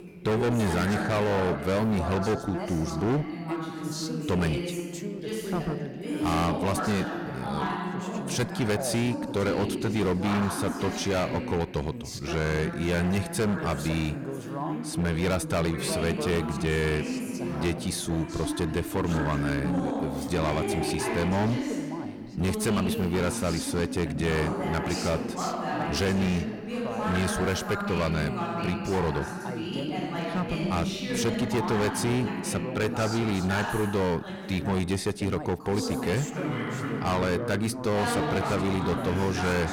to vo mne zanechalo veľmi hlbokú túžbu to meniť. Chápem. A vlastne všetky veci, ktoré odvtedy robím, sa točia okolo tohoto. Že ja nechcem, aby sme vyrastali v svete, kde deti sú proste deformované vzdelávacím systémom. Nechcem, aby sme vyrastali v svete, kde napríklad ženy nie sú rešpektované pri pôrodoch. Chápem. A všetky tieto veci sa pretavili najprv do tých mojich desiatich rokov v politike, ale takisto sa pretavili do toho, že